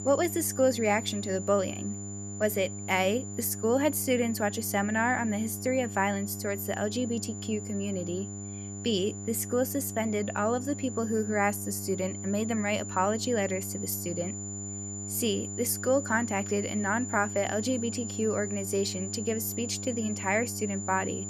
What was the school's reaction to the bullying? Was it A, the school had students watch a seminar on the history of violence towards the LGBTQ community? B, the school suspended all of the people who harassed the student and made them write apology letters to the student? C. The school contacted a nonprofit LGBTQ organization to give a speech to the entire student body.